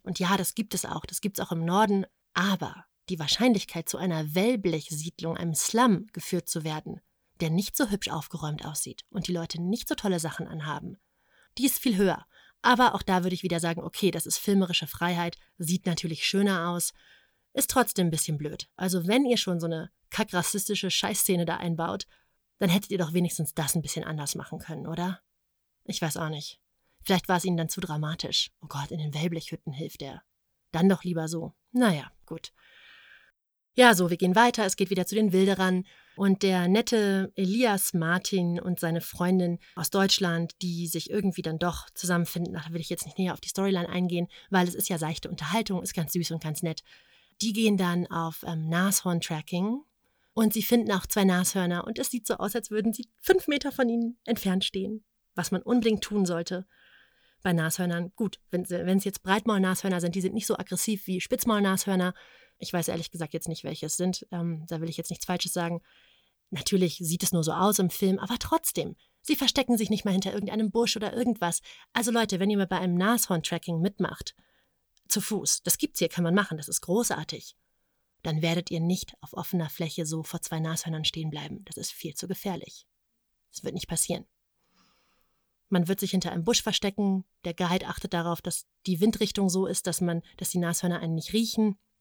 Und ja, das gibt es auch. Das gibt es auch im Norden. Aber die Wahrscheinlichkeit, zu einer Wellblechsiedlung, einem Slum geführt zu werden, der nicht so hübsch aufgeräumt aussieht und die Leute nicht so tolle Sachen anhaben, die ist viel höher. Aber auch da würde ich wieder sagen: Okay, das ist filmerische Freiheit, sieht natürlich schöner aus. Ist trotzdem ein bisschen blöd. Also wenn ihr schon so eine kackrassistische Scheißszene da einbaut, dann hättet ihr doch wenigstens das ein bisschen anders machen können, oder? Ich weiß auch nicht. Vielleicht war es ihnen dann zu dramatisch. Oh Gott, in den Wellblechhütten hilft er. Dann doch lieber so. Naja, gut. Ja, so, wir gehen weiter. Es geht wieder zu den Wilderern. Und der nette Elias Martin und seine Freundin aus Deutschland, die sich irgendwie dann doch zusammenfinden, da will ich jetzt nicht näher auf die Storyline eingehen, weil es ist ja seichte Unterhaltung, ist ganz süß und ganz nett. Die gehen dann auf ähm, Nashorn-Tracking und sie finden auch zwei Nashörner. Und es sieht so aus, als würden sie fünf Meter von ihnen entfernt stehen. Was man unbedingt tun sollte bei Nashörnern. Gut, wenn es jetzt Breitmaul-Nashörner sind, die sind nicht so aggressiv wie Spitzmaul-Nashörner. Ich weiß ehrlich gesagt jetzt nicht, welche es sind. Ähm, da will ich jetzt nichts Falsches sagen. Natürlich sieht es nur so aus im Film, aber trotzdem, sie verstecken sich nicht mal hinter irgendeinem Busch oder irgendwas. Also, Leute, wenn ihr mal bei einem Nashorn-Tracking mitmacht, zu Fuß. Das gibt's hier kann man machen, das ist großartig. Dann werdet ihr nicht auf offener Fläche so vor zwei Nashörnern stehen bleiben, das ist viel zu gefährlich. Das wird nicht passieren. Man wird sich hinter einem Busch verstecken, der Gehalt achtet darauf, dass die Windrichtung so ist, dass man dass die Nashörner einen nicht riechen.